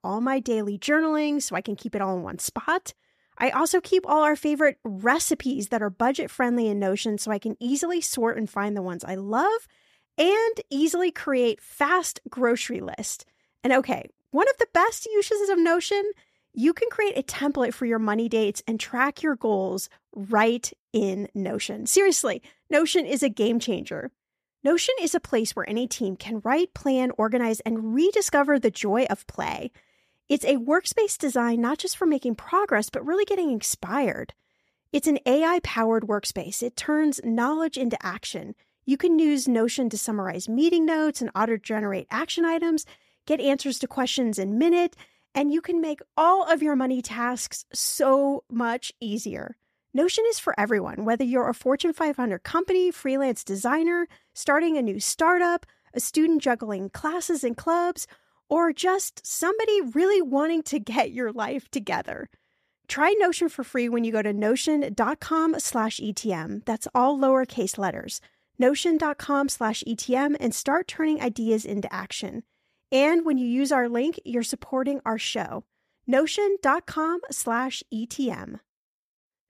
all my daily journaling so I can keep it all in one spot. I also keep all our favorite recipes that are budget friendly in Notion so I can easily sort and find the ones I love and easily create fast grocery lists. And okay. One of the best uses of Notion, you can create a template for your money dates and track your goals right in Notion. Seriously, Notion is a game changer. Notion is a place where any team can write, plan, organize, and rediscover the joy of play. It's a workspace designed not just for making progress, but really getting inspired. It's an AI powered workspace, it turns knowledge into action. You can use Notion to summarize meeting notes and auto generate action items get answers to questions in minute and you can make all of your money tasks so much easier notion is for everyone whether you're a fortune 500 company freelance designer starting a new startup a student juggling classes and clubs or just somebody really wanting to get your life together try notion for free when you go to notion.com slash etm that's all lowercase letters notion.com slash etm and start turning ideas into action and when you use our link, you're supporting our show, notion.com slash etm.